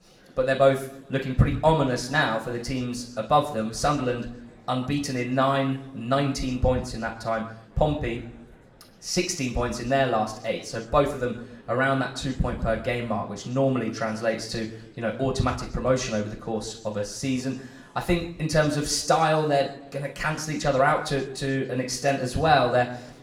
but they're both looking pretty ominous now for the teams above them. Sunderland unbeaten in 9 19 points in that time. Pompey 16 points in their last 8. So both of them around that 2 point per game mark which normally translates to, you know, automatic promotion over the course of a season. I think in terms of style they're going to cancel each other out to to an extent as well. They're